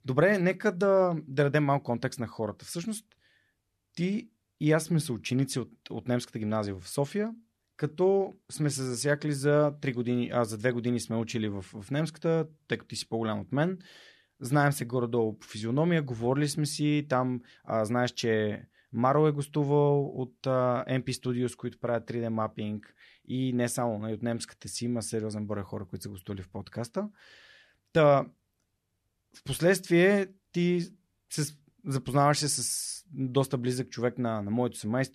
Добре, нека да дадем да малко контекст на хората. Всъщност, ти и аз сме съученици от, от Немската гимназия в София. Като сме се засякли за две години, за години сме учили в, в Немската, тъй като ти си по-голям от мен, знаем се горе-долу по физиономия. Говорили сме си там. А, знаеш, че Маро е гостувал от а, MP Studios, които правят 3D mapping и не само и от Немската си, има сериозен брой хора, които са гостували в подкаста. В последствие ти се. Запознаваш се с доста близък човек на, на моето